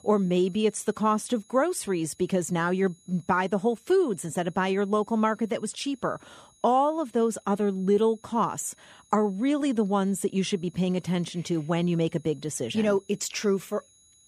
or maybe it's the cost of groceries because now you're buy the Whole Foods instead of buy your local market that was cheaper. All of those other little costs are really the ones that you should be paying attention to when you make a big decision. You know, it's true for.